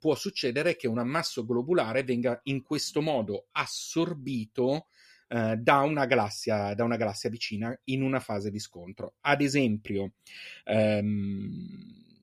può succedere è che un ammasso globulare venga in questo modo assorbito. Da una, galassia, da una galassia vicina in una fase di scontro. Ad esempio,